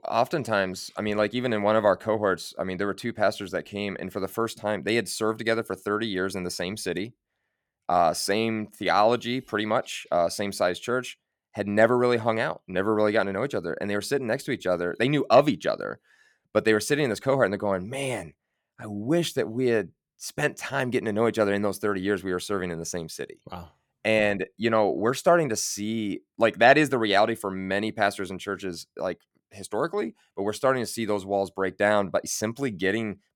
oftentimes, I mean, like even in one of our cohorts, I mean, there were two pastors that came and for the first time, they had served together for 30 years in the same city, uh, same theology, pretty much, uh, same size church, had never really hung out, never really gotten to know each other. And they were sitting next to each other. They knew of each other, but they were sitting in this cohort and they're going, man, I wish that we had. Spent time getting to know each other in those 30 years we were serving in the same city. Wow. And, you know, we're starting to see, like, that is the reality for many pastors and churches, like, historically, but we're starting to see those walls break down by simply getting